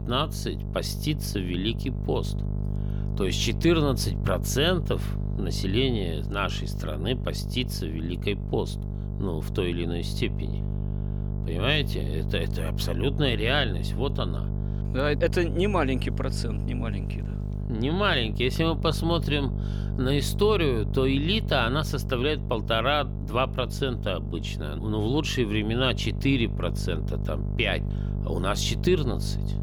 постится в великий пост. То есть 14% населения нашей страны постится в великий пост, ну, в той или иной степени. Понимаете, это, это абсолютная реальность, вот она. Да, это не маленький процент, не маленький, да. Не маленький. Если мы посмотрим на историю, то элита, она составляет 1,5-2% обычно. Ну, в лучшие времена 4%, там 5. А у нас